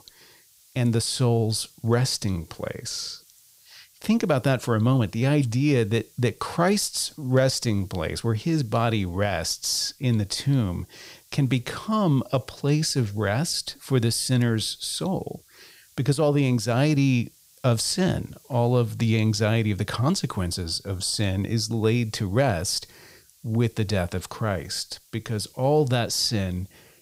and the soul's resting place. Think about that for a moment, the idea that that Christ's resting place, where his body rests in the tomb, can become a place of rest for the sinner's soul because all the anxiety of sin, all of the anxiety of the consequences of sin is laid to rest. With the death of Christ, because all that sin